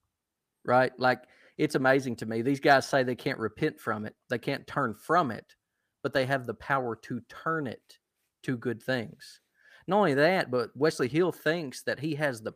right? Like it's amazing to me. These guys say they can't repent from it, they can't turn from it, but they have the power to turn it to good things. Not only that, but Wesley Hill thinks that he has the